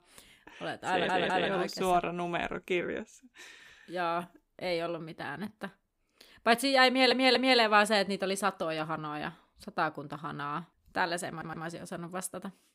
Se aivan ei suora numero kirjassa. Joo, ei ollut mitään. Että... Paitsi jäi mieleen vaan se, että niitä oli satoja hanaa ja satakunta hanaa. Tälläiseen mä osannut vastata.